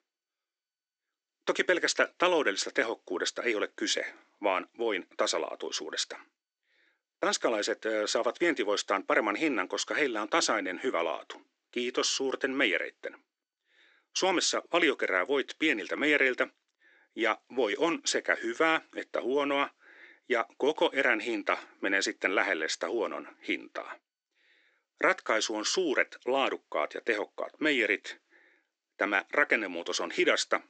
Toki pelkästä taloudellisesta tehokkuudesta ei ole kyse, vaan voin tasalaatuisuudesta. Tanskalaiset saavat vientivoistaan paremman hinnan, koska heillä on tasainen hyvä laatu. Kiitos suurten meijereiden. Suomessa valiokerää voit pieniltä meijereiltä, ja voi on sekä hyvää että huonoa, ja koko erän hinta menee sitten lähelle sitä huonon hintaa. Ratkaisu on suuret, laadukkaat ja tehokkaat meijerit. Tämä rakennemuutos on hidasta,